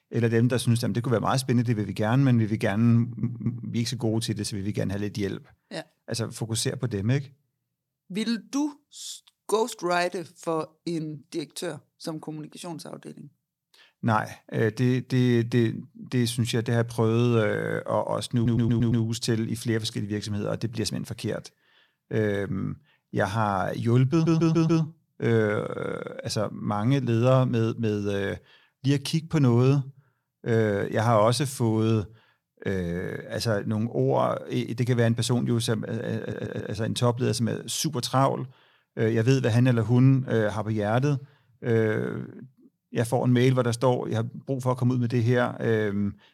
eller dem, der synes, jamen, det kunne være meget spændende, det vil vi gerne, men vi vil gerne vi er ikke så gode til det, så vil vi vil gerne have lidt hjælp. Ja. Altså fokusere på dem, ikke? Vil du ghostwrite for en direktør som kommunikationsafdeling? Nej, det, det, det, det synes jeg, det har jeg prøvet at snuse til i flere forskellige virksomheder, og det bliver simpelthen forkert. Jeg har hjulpet altså mange ledere med, med lige at kigge på noget. Jeg har også fået altså nogle ord. Det kan være en person, altså en topleder, som er super travl. Jeg ved, hvad han eller hun har på hjertet jeg får en mail, hvor der står, jeg har brug for at komme ud med det her,